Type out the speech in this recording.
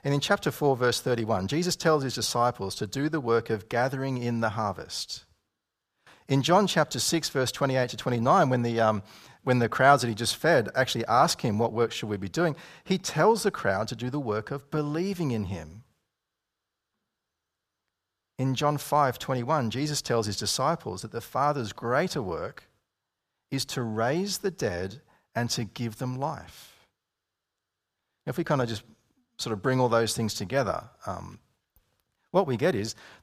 and in chapter four, verse 31, Jesus tells his disciples to do the work of gathering in the harvest. In John chapter six, verse 28 to 29, when the, um, when the crowds that he just fed actually ask him, "What work should we be doing, he tells the crowd to do the work of believing in him. In John 5:21, Jesus tells his disciples that the Father's greater work is to raise the dead. And to give them life, if we kind of just sort of bring all those things together, um, what we get is